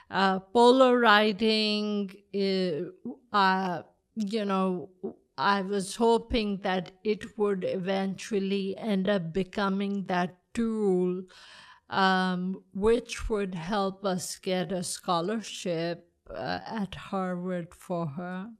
uh, polo riding, uh, uh, you know, I was hoping that it would eventually end up becoming that tool um, which would help us get a scholarship uh, at Harvard for her.